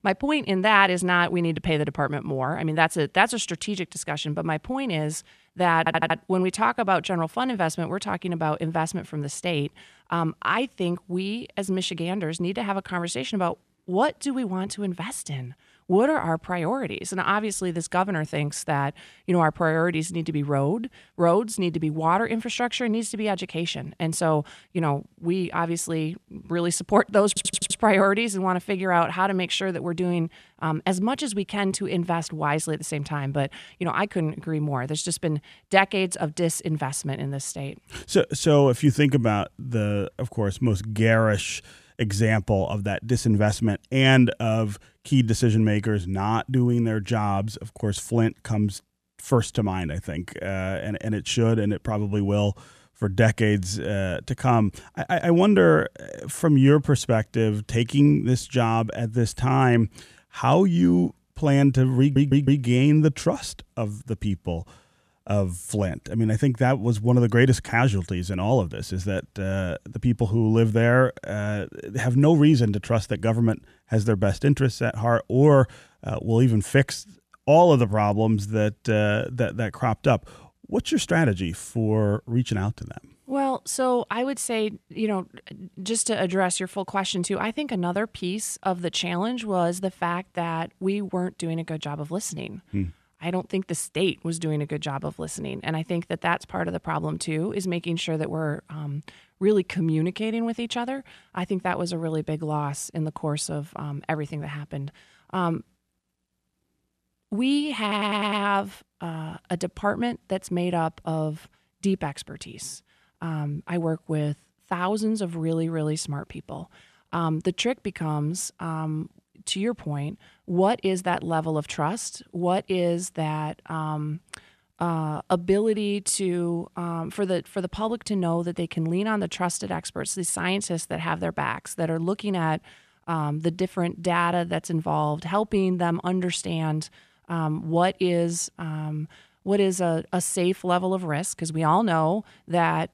my point in that is not we need to pay the department more i mean that's a that's a strategic discussion but my point is that when we talk about general fund investment we're talking about investment from the state um, i think we as michiganders need to have a conversation about what do we want to invest in what are our priorities and obviously this governor thinks that you know our priorities need to be road roads need to be water infrastructure it needs to be education and so you know we obviously really support those priorities and want to figure out how to make sure that we're doing um, as much as we can to invest wisely at the same time but you know i couldn't agree more there's just been decades of disinvestment in this state so so if you think about the of course most garish Example of that disinvestment and of key decision makers not doing their jobs. Of course, Flint comes first to mind, I think, uh, and, and it should and it probably will for decades uh, to come. I, I wonder, from your perspective, taking this job at this time, how you plan to regain the trust of the people. Of Flint. I mean, I think that was one of the greatest casualties in all of this is that uh, the people who live there uh, have no reason to trust that government has their best interests at heart or uh, will even fix all of the problems that, uh, that, that cropped up. What's your strategy for reaching out to them? Well, so I would say, you know, just to address your full question, too, I think another piece of the challenge was the fact that we weren't doing a good job of listening. Mm-hmm. I don't think the state was doing a good job of listening. And I think that that's part of the problem, too, is making sure that we're um, really communicating with each other. I think that was a really big loss in the course of um, everything that happened. Um, we have uh, a department that's made up of deep expertise. Um, I work with thousands of really, really smart people. Um, the trick becomes. Um, to your point, what is that level of trust? What is that um, uh, ability to, um, for the for the public to know that they can lean on the trusted experts, the scientists that have their backs, that are looking at um, the different data that's involved, helping them understand um, what is um, what is a, a safe level of risk? Because we all know that